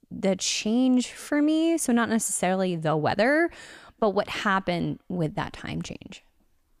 the change for me. So, not necessarily the weather, but what happened with that time change.